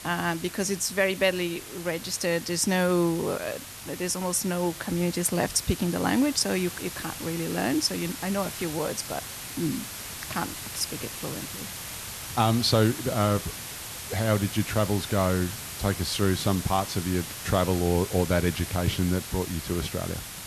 Uh, because it's very badly registered there's no uh, there's almost no communities left speaking the language so you you can't really learn so you i know a few words but can't speak it fluently um so uh, how did your travels go take us through some parts of your travel or or that education that brought you to australia